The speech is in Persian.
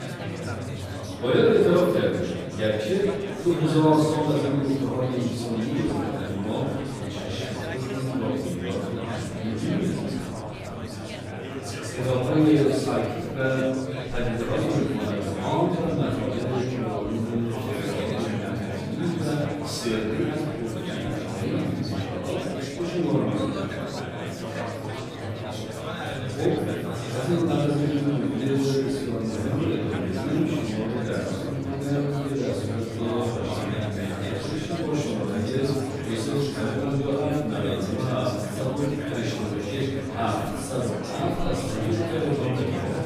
باید اعتراف کرد که گرچه دو هزار سال از این گفته‌های عیسی می‌گذارد ولی ما به چشم خود این واقعیات را همکنون می‌بینیم. کتاب‌های سایکیک و پدیده‌های مانند آن و مطالب پیرامون فرقه‌های نهانی و سری از پرفروشترین انتشارات به شمار می‌آیند. خب، عزیزان قبل از اینکه این موضوع بسیار مهم رو ادامه بدیم شما رو دعوت میکنم که در صورت داشتن هر گونه پرسشی با شماره 2035799786707 از طریق تلگرام با ما